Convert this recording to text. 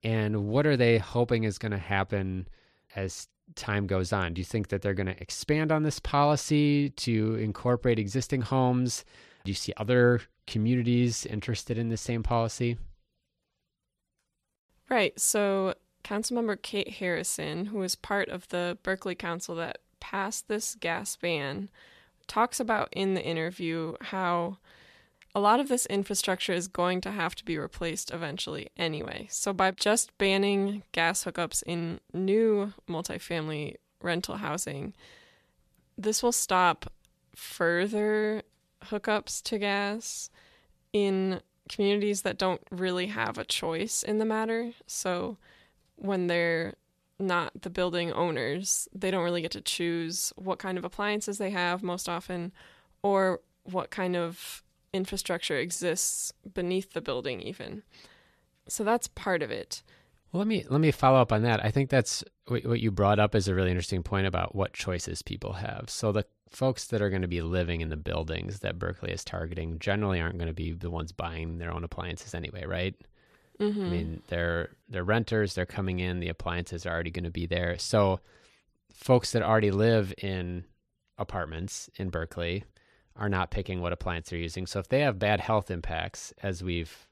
and what are they hoping is going to happen as time goes on do you think that they're going to expand on this policy to incorporate existing homes do you see other communities interested in the same policy Right, so Councilmember Kate Harrison, who is part of the Berkeley Council that passed this gas ban, talks about in the interview how a lot of this infrastructure is going to have to be replaced eventually anyway. So, by just banning gas hookups in new multifamily rental housing, this will stop further hookups to gas in. Communities that don't really have a choice in the matter. So, when they're not the building owners, they don't really get to choose what kind of appliances they have most often or what kind of infrastructure exists beneath the building, even. So, that's part of it. Let me let me follow up on that. I think that's what you brought up is a really interesting point about what choices people have. So the folks that are gonna be living in the buildings that Berkeley is targeting generally aren't gonna be the ones buying their own appliances anyway, right? Mm-hmm. I mean, they're they're renters, they're coming in, the appliances are already gonna be there. So folks that already live in apartments in Berkeley are not picking what appliance they're using. So if they have bad health impacts, as we've